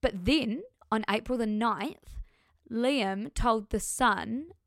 But then. On April the 9th, Liam told The Sun